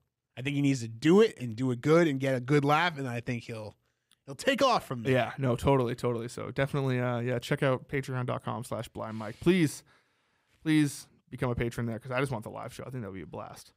I think he needs to do it and do it good and get a good laugh, and I think he'll. They'll take off from there. Yeah, no, totally, totally. So, definitely, uh, yeah, check out slash blind mic. Please, please become a patron there because I just want the live show. I think that would be a blast.